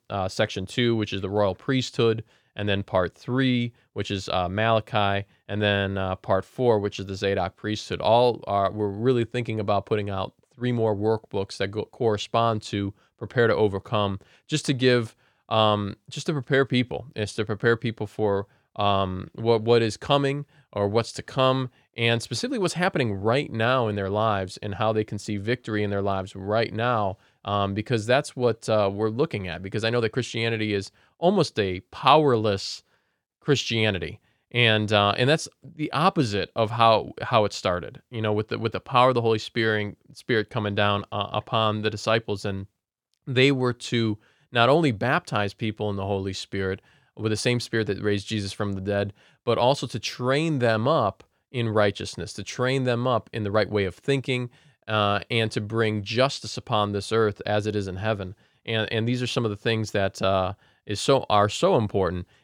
section two, which is the royal priesthood, and then part three, which is uh, Malachi, and then uh, part four, which is the Zadok priesthood. All are, we're really thinking about putting out three more workbooks that go- correspond to prepare to overcome, just to give, um, just to prepare people, is to prepare people for um, what what is coming or what's to come, and specifically what's happening right now in their lives and how they can see victory in their lives right now. Um, because that's what uh, we're looking at. Because I know that Christianity is almost a powerless Christianity, and uh, and that's the opposite of how how it started. You know, with the with the power of the Holy Spirit coming down uh, upon the disciples, and they were to not only baptize people in the Holy Spirit with the same Spirit that raised Jesus from the dead, but also to train them up in righteousness, to train them up in the right way of thinking. Uh, and to bring justice upon this earth as it is in heaven. And, and these are some of the things that uh, is so, are so important.